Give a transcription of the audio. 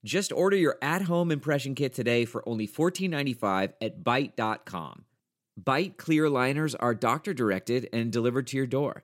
Just order your at home impression kit today for only $14.95 at bite.com. Bite clear liners are doctor directed and delivered to your door.